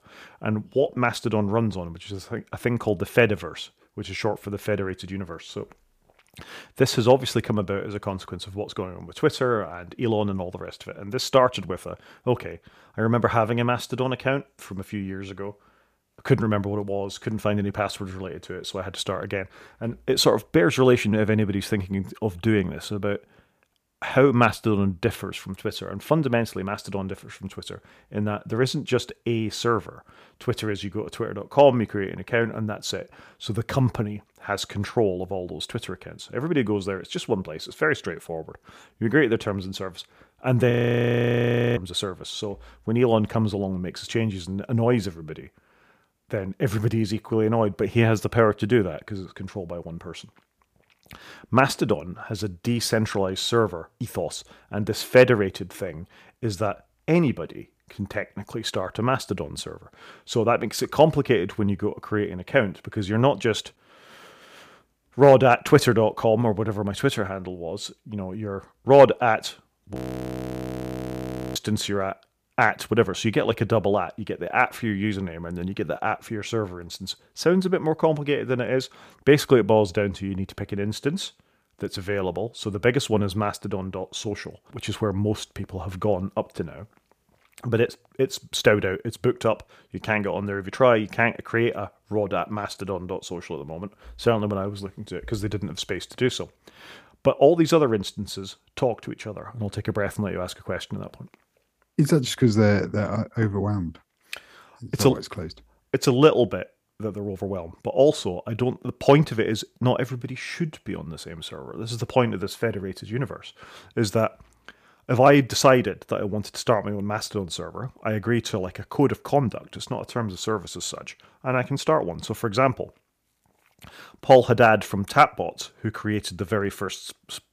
And what Mastodon runs on, which is a thing called the Fediverse, which is short for the Federated Universe. So this has obviously come about as a consequence of what's going on with Twitter and Elon and all the rest of it. And this started with a okay. I remember having a Mastodon account from a few years ago. I couldn't remember what it was. Couldn't find any passwords related to it. So I had to start again. And it sort of bears relation to if anybody's thinking of doing this about how mastodon differs from twitter and fundamentally mastodon differs from twitter in that there isn't just a server twitter is you go to twitter.com you create an account and that's it so the company has control of all those twitter accounts everybody goes there it's just one place it's very straightforward you agree to their terms and service and then terms of service so when elon comes along and makes his changes and annoys everybody then everybody is equally annoyed but he has the power to do that because it's controlled by one person Mastodon has a decentralized server ethos, and this federated thing is that anybody can technically start a Mastodon server. So that makes it complicated when you go to create an account because you're not just rod at twitter.com or whatever my Twitter handle was, you know, you're rod at whatever instance you're at. At whatever. So you get like a double at. You get the at for your username and then you get the at for your server instance. Sounds a bit more complicated than it is. Basically, it boils down to you need to pick an instance that's available. So the biggest one is mastodon.social, which is where most people have gone up to now. But it's, it's stowed out, it's booked up. You can get on there if you try. You can't create a raw at mastodon.social at the moment. Certainly, when I was looking to it because they didn't have space to do so. But all these other instances talk to each other. And I'll take a breath and let you ask a question at that point. Is that just because they're they're overwhelmed? It's, oh, a, it's closed. It's a little bit that they're overwhelmed, but also I don't. The point of it is not everybody should be on the same server. This is the point of this federated universe: is that if I decided that I wanted to start my own Mastodon server, I agree to like a code of conduct, it's not a terms of service as such, and I can start one. So, for example, Paul Haddad from TapBot, who created the very first